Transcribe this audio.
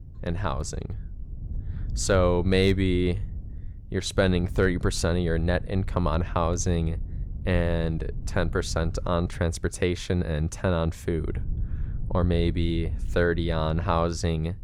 and housing so maybe you're spending 30 percent of your net income on housing and 10 percent on transportation and 10 on food or maybe 30 on housing